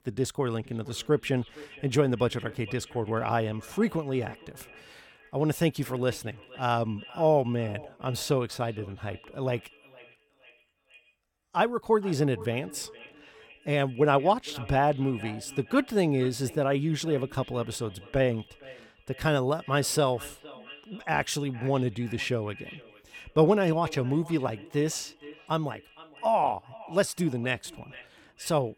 the discord link in the description and join the budget arcade discord where I am frequently active. I want to thank you for listening. Um, oh man, I'm so excited and hyped. Like I record these in advance and when I watched bad movies, the good thing is, is that I usually have a couple episodes banked to kind of let myself actually want to do the show again. But when I watch a movie like this, I'm like, oh, let's do the next one. So